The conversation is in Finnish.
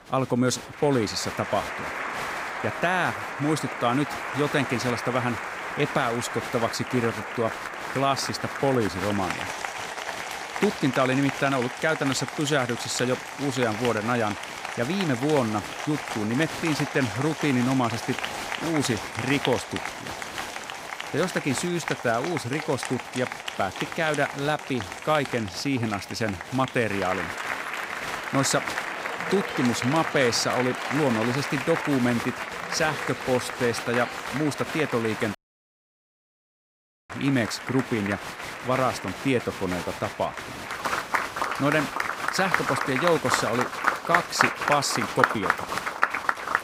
alkoi myös poliisissa tapahtua. Ja tämä muistuttaa nyt jotenkin sellaista vähän epäuskottavaksi kirjoitettua klassista poliisiromaania. Tutkinta oli nimittäin ollut käytännössä pysähdyksissä jo usean vuoden ajan ja viime vuonna juttuun nimettiin sitten rutiininomaisesti uusi rikostutkija. Ja jostakin syystä tämä uusi rikostutkija päätti käydä läpi kaiken siihen asti sen materiaalin. Noissa Tutkimusmapeissa oli luonnollisesti dokumentit sähköposteista ja muusta tietoliikenteestä, Imex-grupin ja varaston tietokoneelta tapahtunut. Noiden sähköpostien joukossa oli kaksi passin kopiota.